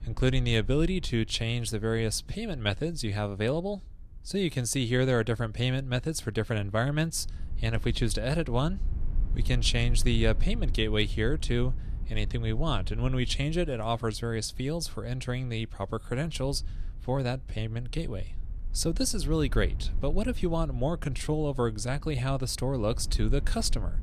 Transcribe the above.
including the ability to change the various payment methods you have available. So you can see here there are different payment methods for different environments. And if we choose to edit one, we can change the uh, payment gateway here to anything we want. And when we change it, it offers various fields for entering the proper credentials for that payment gateway. So, this is really great. But what if you want more control over exactly how the store looks to the customer?